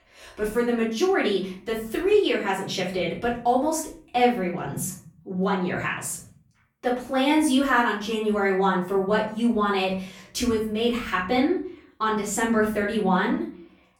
But for the majority, the three year hasn't shifted, but almost everyone's one year has. The plans you had on January 1 for what you wanted to have made happen on December 31.